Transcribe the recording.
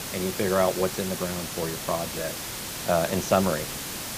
and you figure out what's in the ground for your project uh, in summary.